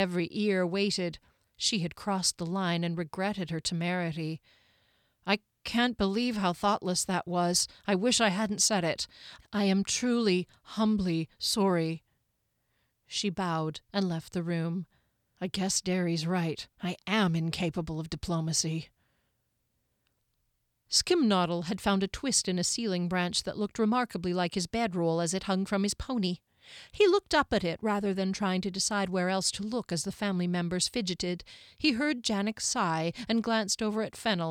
every ear waited she had crossed the line and regretted her temerity i can't believe how thoughtless that was i wish i hadn't said it i am truly humbly sorry she bowed and left the room i guess derry's right i am incapable of diplomacy. Skimnoddle had found a twist in a ceiling branch that looked remarkably like his bedroll as it hung from his pony. He looked up at it rather than trying to decide where else to look. As the family members fidgeted, he heard Janet sigh and glanced over at